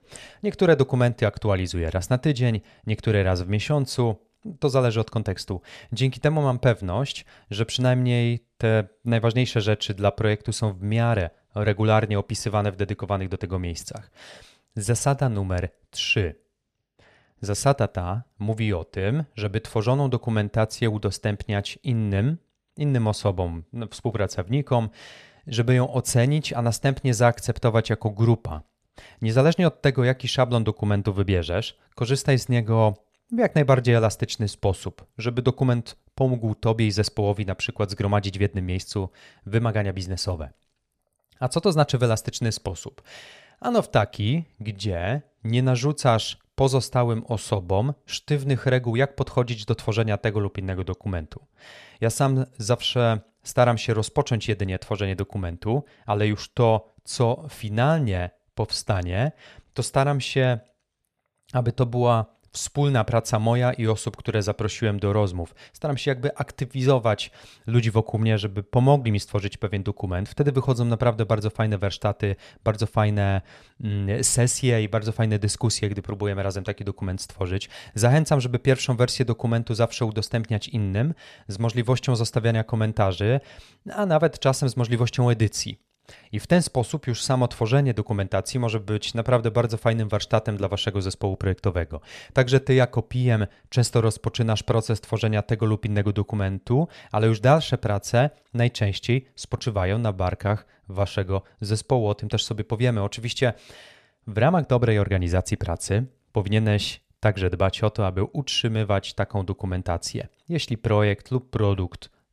Niektóre dokumenty aktualizuję raz na tydzień, niektóre raz w miesiącu, to zależy od kontekstu. Dzięki temu mam pewność, że przynajmniej te najważniejsze rzeczy dla projektu są w miarę regularnie opisywane w dedykowanych do tego miejscach. Zasada numer 3. Zasada ta mówi o tym, żeby tworzoną dokumentację udostępniać innym, innym osobom, współpracownikom, żeby ją ocenić, a następnie zaakceptować jako grupa. Niezależnie od tego, jaki szablon dokumentu wybierzesz, korzystaj z niego w jak najbardziej elastyczny sposób, żeby dokument pomógł Tobie i zespołowi na przykład zgromadzić w jednym miejscu wymagania biznesowe. A co to znaczy w elastyczny sposób? Ano w taki, gdzie nie narzucasz. Pozostałym osobom sztywnych reguł, jak podchodzić do tworzenia tego lub innego dokumentu. Ja sam zawsze staram się rozpocząć jedynie tworzenie dokumentu, ale już to, co finalnie powstanie, to staram się, aby to była. Wspólna praca moja i osób, które zaprosiłem do rozmów. Staram się jakby aktywizować ludzi wokół mnie, żeby pomogli mi stworzyć pewien dokument. Wtedy wychodzą naprawdę bardzo fajne warsztaty, bardzo fajne sesje i bardzo fajne dyskusje, gdy próbujemy razem taki dokument stworzyć. Zachęcam, żeby pierwszą wersję dokumentu zawsze udostępniać innym z możliwością zostawiania komentarzy, a nawet czasem z możliwością edycji. I w ten sposób już samo tworzenie dokumentacji może być naprawdę bardzo fajnym warsztatem dla waszego zespołu projektowego. Także ty jako PIEM często rozpoczynasz proces tworzenia tego lub innego dokumentu, ale już dalsze prace najczęściej spoczywają na barkach Waszego zespołu. O tym też sobie powiemy. Oczywiście w ramach dobrej organizacji pracy powinieneś także dbać o to, aby utrzymywać taką dokumentację, jeśli projekt lub produkt